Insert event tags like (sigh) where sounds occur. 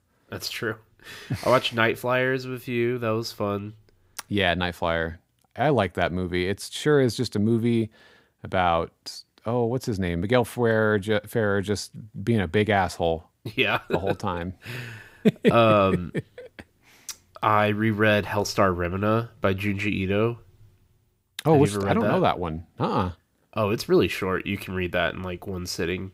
That's true. I watched (laughs) Night Flyers with you. That was fun. Yeah, Night Flyer. I like that movie. It sure is just a movie about oh, what's his name, Miguel Ferrer, Ferrer just being a big asshole. Yeah, the whole time. (laughs) (laughs) um, I reread Hellstar Remina by Junji Ito. Oh, I, I don't that? know that one. Uh-uh. oh, it's really short. You can read that in like one sitting.